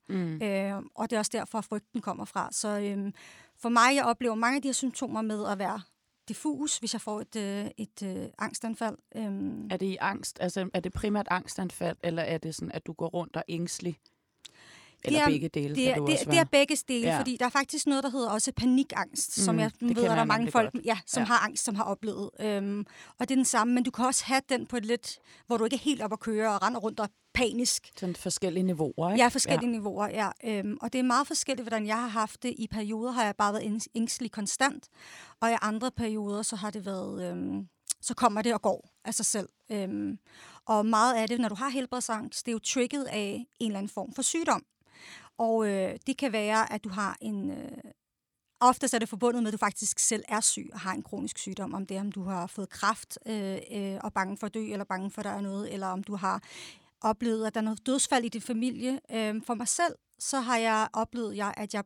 Øh, og det er også derfor, at frygten kommer fra. Så øh, for mig jeg oplever mange af de her symptomer med at være diffus, hvis jeg får et, øh, et øh, angstanfald. Øh, er det i angst? Altså, er det primært angstanfald, eller er det sådan at du går rundt og ængstelig? Eller det er begge dele, det er, det, det er er dele ja. fordi der er faktisk noget, der hedder også panikangst, mm, som jeg ved, man er der er mange folk, ja, som ja. har angst, som har oplevet. Øhm, og det er den samme, men du kan også have den på et lidt, hvor du ikke er helt oppe at køre og render rundt og er panisk. Sådan forskellige niveauer, ikke? Ja, forskellige ja. niveauer, ja. Øhm, og det er meget forskelligt, hvordan jeg har haft det. I perioder har jeg bare været ængstelig konstant, og i andre perioder, så har det været, øhm, så kommer det og går af sig selv. Øhm, og meget af det, når du har helbredsangst, det er jo trigget af en eller anden form for sygdom. Og øh, det kan være, at du har en. Øh, Ofte er det forbundet med, at du faktisk selv er syg og har en kronisk sygdom, om det er, om du har fået kræft øh, øh, og bange for at dø eller bange for, at der er noget, eller om du har oplevet, at der er noget dødsfald i din familie. Øh, for mig selv så har jeg oplevet, at jeg